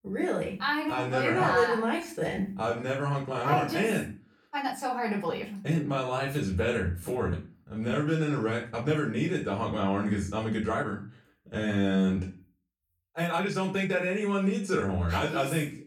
Really, I don't I never believe that. I live in life, then. I've never honked my horn, I just and find that so hard to believe. And my life is better for it. I've never been in a wreck. I've never needed to honk my horn because I'm a good driver, and and I just don't think that anyone needs their horn. I, I, th- just- I think